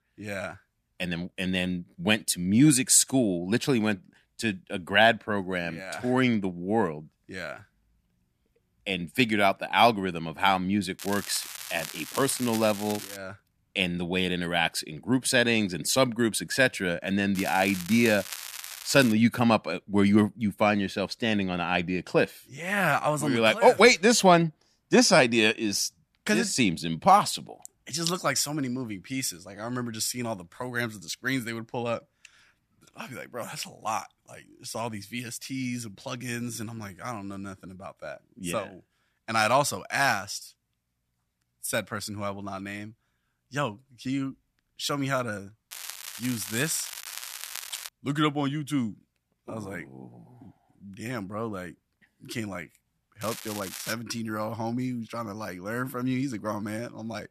Yeah. And then and then went to music school, literally went to a grad program yeah. touring the world. Yeah. And figured out the algorithm of how music works at a personal level, yeah, and the way it interacts in group settings and subgroups etc, and then the idea suddenly you come up where you you find yourself standing on an idea cliff. Yeah, I was on you're the like, cliff. "Oh wait, this one, this idea is Cause it, it seems impossible. It just looked like so many moving pieces. Like, I remember just seeing all the programs of the screens they would pull up. I'd be like, bro, that's a lot. Like, it's all these VSTs and plugins. And I'm like, I don't know nothing about that. Yeah. So, and i had also asked said person who I will not name, yo, can you show me how to use this? Look it up on YouTube. I was like, damn, bro. Like, you can't, like, Help your, like, 17-year-old homie who's trying to, like, learn from you. He's a grown man. I'm